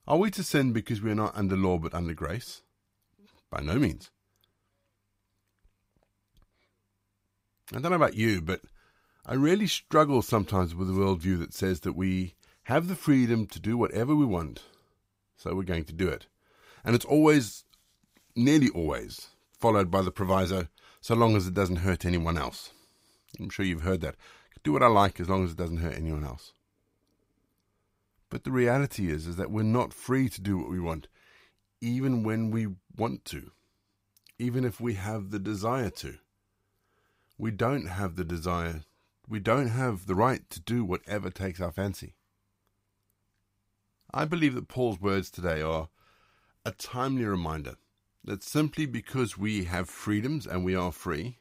are we to sin because we are not under law but under grace? by no means. i don't know about you, but. I really struggle sometimes with the worldview that says that we have the freedom to do whatever we want, so we're going to do it. And it's always, nearly always, followed by the proviso, so long as it doesn't hurt anyone else. I'm sure you've heard that. Do what I like as long as it doesn't hurt anyone else. But the reality is, is that we're not free to do what we want, even when we want to, even if we have the desire to. We don't have the desire. We don't have the right to do whatever takes our fancy. I believe that Paul's words today are a timely reminder that simply because we have freedoms and we are free,